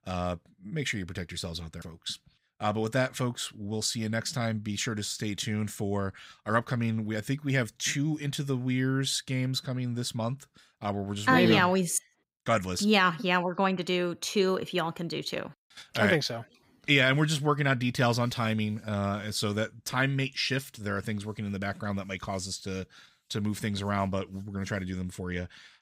Uh, make sure you protect yourselves out there, folks. Uh, but with that, folks, we'll see you next time. Be sure to stay tuned for our upcoming. We I think we have two Into the Weirs games coming this month uh, where we're just uh, always yeah, godless. Yeah, yeah. We're going to do two if y'all can do two. Right. I think so. Yeah, and we're just working out details on timing. Uh, so that time may shift. There are things working in the background that might cause us to to move things around but we're going to try to do them for you